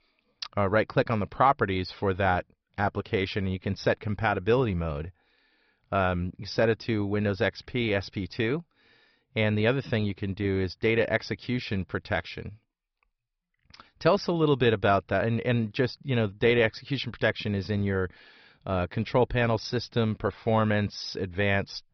uh, right click on the properties for that application and you can set compatibility mode um, you set it to windows xp sp2 and the other thing you can do is data execution protection Tell us a little bit about that, and and just you know, data execution protection is in your uh, control panel system performance advanced